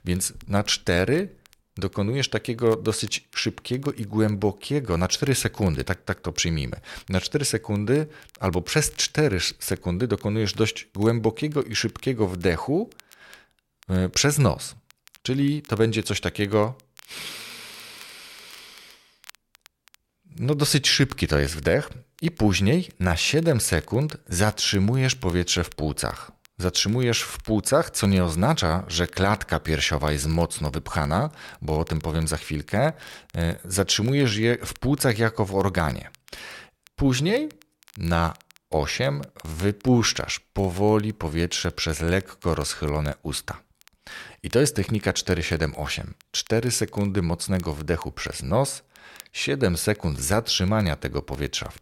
Więc na 4 dokonujesz takiego dosyć szybkiego i głębokiego, na 4 sekundy, tak, tak to przyjmijmy. Na 4 sekundy, albo przez 4 sekundy dokonujesz dość głębokiego i szybkiego wdechu yy, przez nos. Czyli to będzie coś takiego. No, dosyć szybki to jest wdech, i później na 7 sekund zatrzymujesz powietrze w płucach. Zatrzymujesz w płucach, co nie oznacza, że klatka piersiowa jest mocno wypchana bo o tym powiem za chwilkę. Zatrzymujesz je w płucach jako w organie. Później na 8 wypuszczasz powoli powietrze przez lekko rozchylone usta. I to jest technika. 478 4 sekundy mocnego wdechu przez nos, 7 sekund zatrzymania tego powietrza w